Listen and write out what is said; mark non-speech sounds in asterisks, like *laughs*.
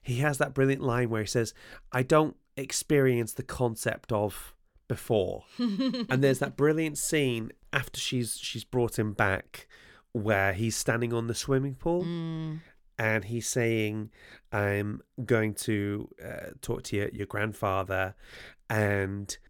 He has that brilliant line where he says, "I don't experience the concept of before." *laughs* and there's that brilliant scene after she's she's brought him back, where he's standing on the swimming pool. Mm and he's saying, i'm going to uh, talk to you, your grandfather. and